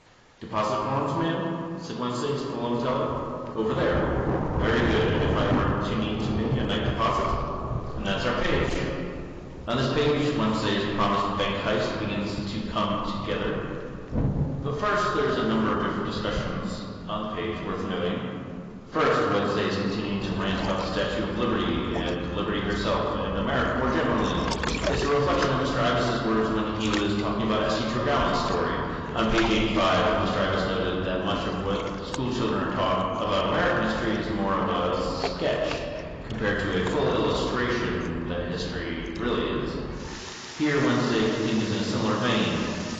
Deposit forms, ma'am? said Wednesday to the loan teller. Over there. Very good. And if I were to need to make a night deposit? And that's our page. On this page, Wednesday's promised bank heist begins to come together. But first, there's a number of different discussions on the page worth noting. First, Wednesday is continuing to rant about the Statue of Liberty, and Liberty herself, and America more generally. It's a reflection of Mr. Ibis' words when he was talking about S.C. Tregowan's story. On page 85, Mr. Ibis noted that much of what schoolchildren are taught about American history is more of a sketch compared to a full illustration that history really is. Here, Wednesday continues in a similar vein.